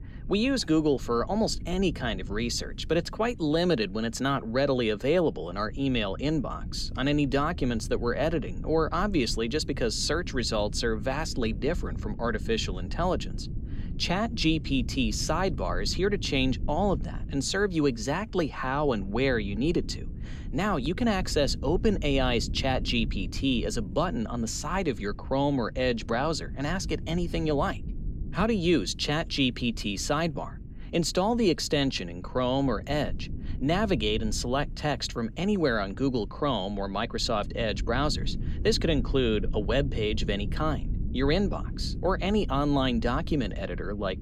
We use Google for almost any kind of research, but it's quite limited when it's not readily available in our email inbox, on any documents that we're editing, or obviously just because search results are vastly different from artificial intelligence. ChatGPT Sidebar is here to change all of that and serve you exactly how and where you need it to. Now you can access OpenAI's ChatGPT as a button on the side of your Chrome or Edge browser and ask it anything you like. How to use ChatGPT Sidebar Install the extension in Chrome or Edge. Navigate and select text from anywhere on Google Chrome or Microsoft Edge browsers. This could include a web page of any kind. Your inbox, or any online document editor